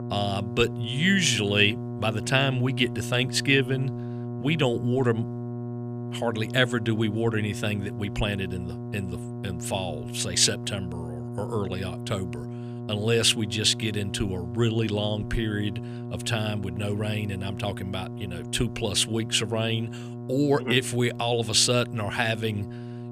Uh, but usually by the time we get to Thanksgiving, we don't water hardly ever do we water anything that we planted in the in the in fall, say September or, or early October, unless we just get into a really long period of time with no rain and I'm talking about you know two plus weeks of rain or mm-hmm. if we all of a sudden are having,